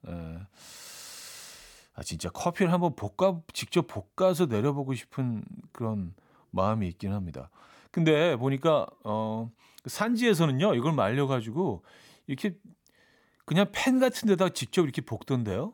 아 진짜 커피를 한번 볶아 직접 볶아서 내려보고 싶은 그런 마음이 있긴 합니다. 근데 보니까 어 산지에서는요 이걸 말려가지고 이렇게 그냥 팬 같은 데다 직접 이렇게 볶던데요